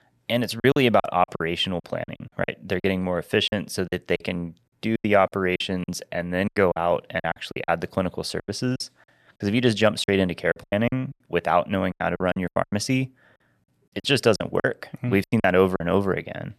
and it's really about operational planning right they're getting more efficient so that they can do the operations and then go out and actually add the clinical services because if you just jump straight into care planning without knowing how to run your pharmacy it just doesn't work mm-hmm. we've seen that over and over again